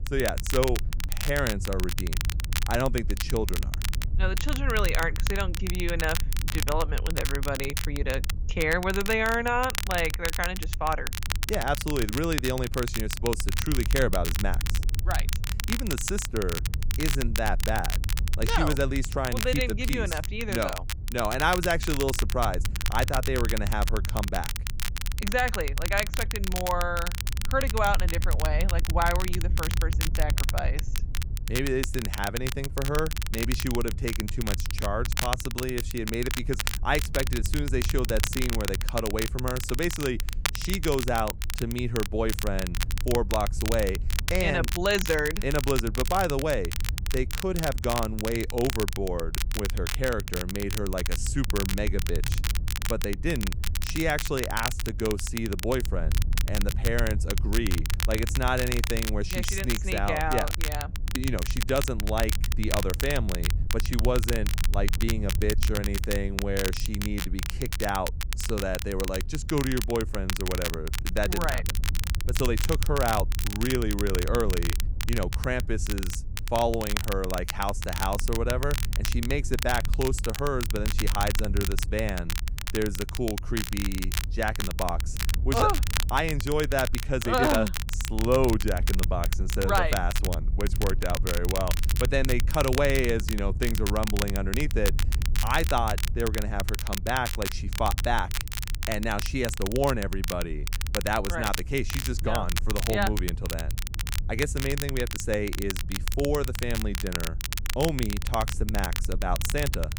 So yeah. So parents are redeemed. I don't think the children are. No, the children really aren't cuz they don't give you enough development with everybody for you to care whether they are or not. Like they're kind of just fodder. Yeah, absolutely. Really the only person you're supposed to truly care about is Max. Right. Even the sister isn't that bad. Like no. she was at least trying well, to keep the peace. Well, they didn't give you enough either no. though. No, and I was actually a little surprised. I thought they were going to have her come back. Exactly. Like I expected more her to go out in a different way. Like why were you the first person sacrificed? Maybe they just didn't have anything for her. Maybe she would have taken too much charge, possibly, if she had made it. Because I expected as soon as they showed that scene where they cut away from her, so basically she goes out to meet her boyfriend four blocks away, and In a blizzard. In a blizzard. But by the way, they could have gone way overboard with her character and made her like a super mega bitch, but they didn't. She actually asked to go see the boyfriend, and the parents agree. Like it's not anything where yeah, she, she sneaks didn't sneak out. out. Yeah. Yeah. You know she doesn't like the other family, but she wasn't like being a bitch or anything where she needed to be kicked out so that they were like just go to your boyfriend's or whatever. That didn't right. happen. But so they took her out really, really early. You know, Krampus is following her like house to house or whatever, and she makes it back close to hers, but then she hides under this van. There's the cool creepy Jack in the Box, which. Ugh i enjoyed that because they Ugh. did a slow jack-in-the-box instead of a right. fast one which worked out very well but then they cut away as you know things are rumbling underneath it i thought they were going to have her come back like she fought back and now she has to warn everybody but that was right. not the case she's just gone yeah. for the whole yeah. movie until then i guess the main thing we have to say is before the family dinner omi talks to max about santa